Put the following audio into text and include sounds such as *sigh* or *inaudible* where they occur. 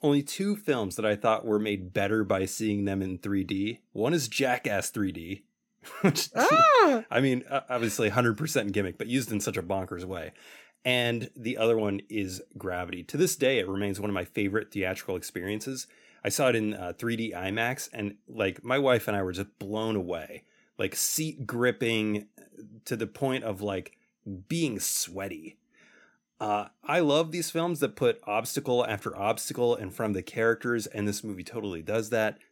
only two films that i thought were made better by seeing them in 3d one is jackass 3d which, ah! *laughs* i mean obviously 100% gimmick but used in such a bonkers way and the other one is gravity to this day it remains one of my favorite theatrical experiences i saw it in uh, 3d imax and like my wife and i were just blown away like seat gripping to the point of like being sweaty uh, I love these films that put obstacle after obstacle and from the characters and this movie totally does that.